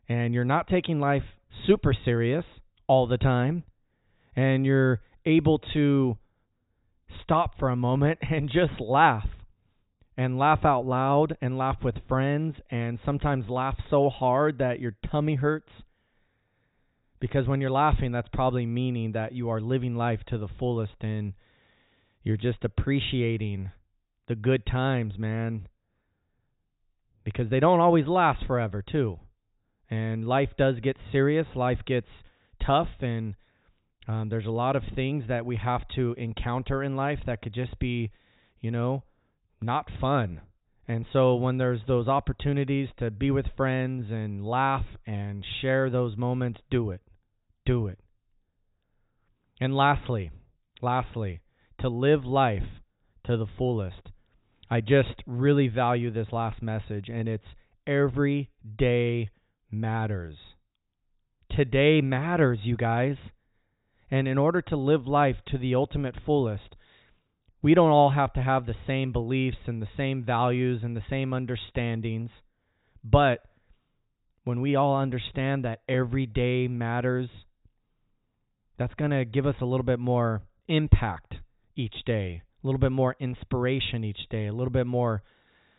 and you're not taking life super serious all the time and you're able to stop for a moment and just laugh and laugh out loud and laugh with friends and sometimes laugh so hard that your tummy hurts because when you're laughing that's probably meaning that you are living life to the fullest and you're just appreciating the good times, man, because they don't always last forever, too. And life does get serious, life gets tough, and um, there's a lot of things that we have to encounter in life that could just be, you know, not fun. And so when there's those opportunities to be with friends and laugh and share those moments, do it. Do it. And lastly, lastly, to live life to the fullest. I just really value this last message, and it's every day matters. Today matters, you guys. And in order to live life to the ultimate fullest, we don't all have to have the same beliefs and the same values and the same understandings. But when we all understand that every day matters, that's gonna give us a little bit more impact each day a little bit more inspiration each day a little bit more